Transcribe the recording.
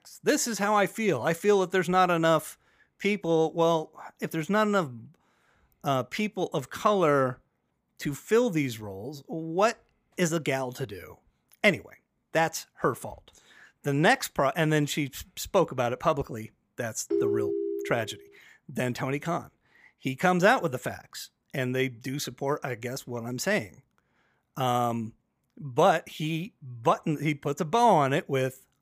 This is how I feel. I feel that there's not enough people. Well, if there's not enough uh, people of color to fill these roles, what is a gal to do? Anyway, that's her fault. The next pro, and then she spoke about it publicly. That's the real tragedy. Then Tony Khan, he comes out with the facts. And they do support, I guess, what I'm saying, um, but he, button he puts a bow on it with